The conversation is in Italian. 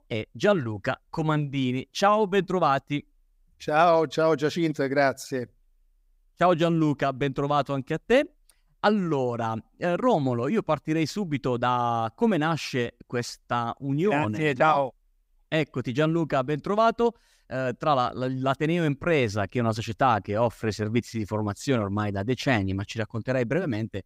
e Gianluca Comandini. Ciao bentrovati. Ciao ciao Giacinto, grazie. Ciao Gianluca, bentrovato anche a te. Allora, eh, Romolo, io partirei subito da come nasce questa unione. Grazie, ciao. Eccoti Gianluca, bentrovato eh, tra la, la l'ateneo impresa, che è una società che offre servizi di formazione ormai da decenni, ma ci racconterai brevemente